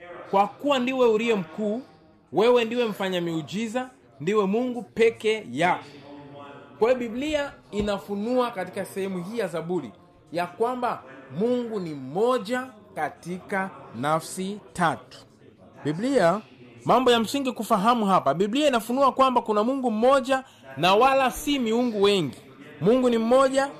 kwa kuwa ndiwe urie mkuu wewe ndiwe miujiza ndiwe mungu pekee yako kwa hiyo biblia inafunua katika sehemu hii ya zaburi ya kwamba mungu ni mmoja katika nafsi tatu biblia mambo ya msingi kufahamu hapa biblia inafunua kwamba kuna mungu mmoja na wala si miungu wengi mungu ni mmoja